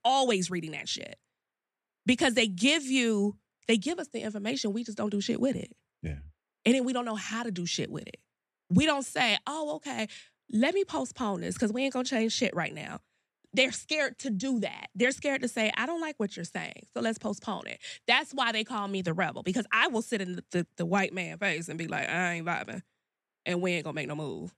always reading that shit. Because they give you, they give us the information, we just don't do shit with it. Yeah. And then we don't know how to do shit with it. We don't say, oh, okay, let me postpone this, because we ain't gonna change shit right now. They're scared to do that. They're scared to say, I don't like what you're saying. So let's postpone it. That's why they call me the rebel, because I will sit in the, the, the white man's face and be like, I ain't vibing. And we ain't gonna make no move